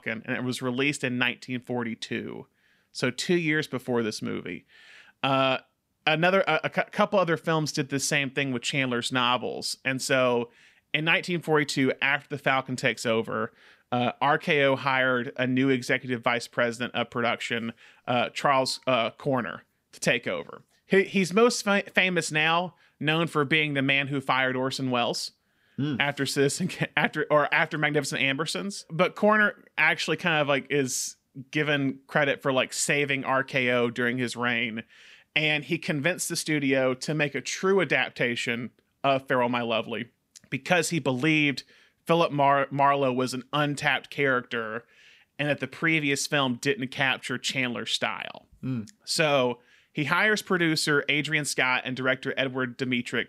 and it was released in 1942. So, two years before this movie. Uh, another, a, a couple other films did the same thing with Chandler's novels. And so, in 1942, after The Falcon takes over, uh, RKO hired a new executive vice president of production, uh, Charles uh, Corner, to take over. He, he's most f- famous now, known for being the man who fired Orson Welles. Mm. after Citizen after, or after Magnificent Ambersons. But Corner actually kind of like is given credit for like saving RKO during his reign. And he convinced the studio to make a true adaptation of Pharaoh My Lovely because he believed Philip Mar- Marlowe was an untapped character and that the previous film didn't capture Chandler's style. Mm. So he hires producer Adrian Scott and director Edward